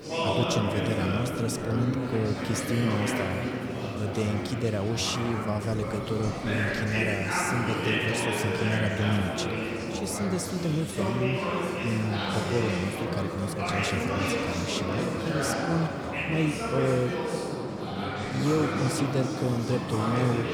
aduce în vederea noastră, spunând că chestiunea asta de închiderea ușii va avea legătură cu închinarea sâmbetei versus închinarea duminicii. Și sunt destul de mulți oameni din poporul nostru care cunosc aceleași informații care și noi, care spun mai. Eu consider că, în dreptul meu,